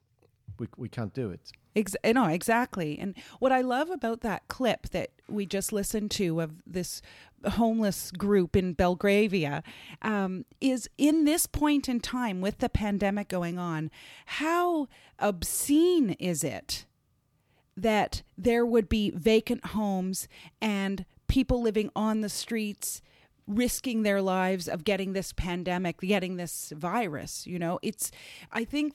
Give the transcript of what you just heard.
we, we can't do it. Ex- no, exactly. And what I love about that clip that we just listened to of this homeless group in Belgravia, um, is in this point in time, with the pandemic going on, how obscene is it that there would be vacant homes and people living on the streets, Risking their lives of getting this pandemic, getting this virus, you know, it's. I think